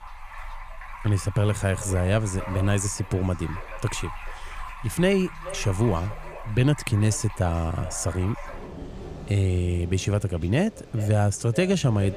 אני אספר לך איך זה היה, ובעיניי זה סיפור מדהים. תקשיב, לפני שבוע, בנת כינסת השרים, בישיבת הקבינט, והאסטרטגיה שם